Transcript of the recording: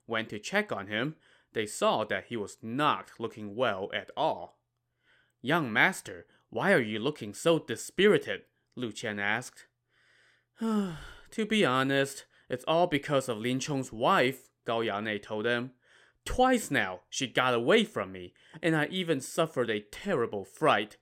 went to check on him, they saw that he was not looking well at all. Young master, why are you looking so dispirited? Lu Qian asked, "To be honest, it's all because of Lin Chong's wife." Gao Yanei told him, "Twice now she got away from me, and I even suffered a terrible fright.